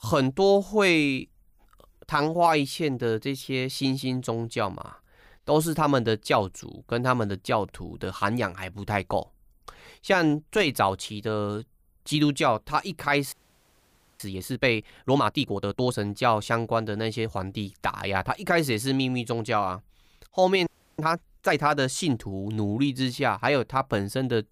很多会昙花一现的这些新兴宗教嘛，都是他们的教主跟他们的教徒的涵养还不太够，像最早期的。基督教他一开始也是被罗马帝国的多神教相关的那些皇帝打压，他一开始也是秘密宗教啊。后面他在他的信徒努力之下，还有他本身的